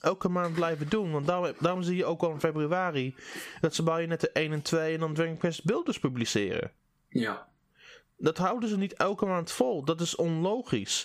elke maand blijven doen. Want daarom, daarom zie je ook al in februari. Dat ze je net de 1 en 2 en dan Dragon Quest Builders publiceren. Ja. Dat houden ze niet elke maand vol. Dat is onlogisch.